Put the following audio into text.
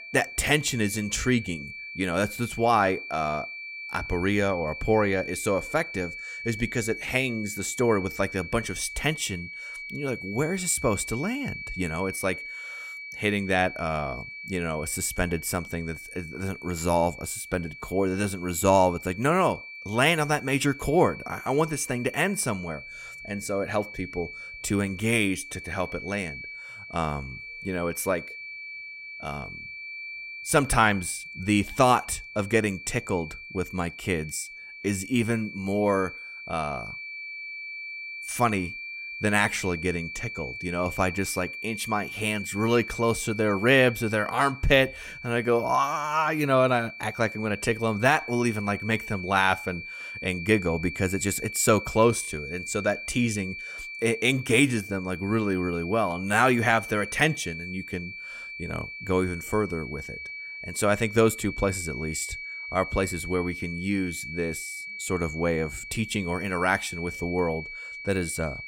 that tension is intriguing. You know, that's that's why. Uh, aporia or aporia is so effective is because it hangs the story with like a bunch of tension and you're like where is it supposed to land you know it's like hitting that uh you know a suspended something that doesn't resolve a suspended chord that doesn't resolve it's like no no, no land on that major chord I, I want this thing to end somewhere and so it helped people to engage to, to help it land um you know it's like um Sometimes the thought of getting tickled with my kids is even more uh, funny than actually getting tickled. You know, if I just like inch my hands really close to their ribs or their armpit, and I go ah, you know, and I act like I'm gonna tickle them, that will even like make them laugh and, and giggle because it just it's so close to it. And so that teasing it engages them like really really well. And now you have their attention, and you can you know go even further with it. And so I think those two places, at least, are places where we can use this sort of way of teaching or interaction with the world that is that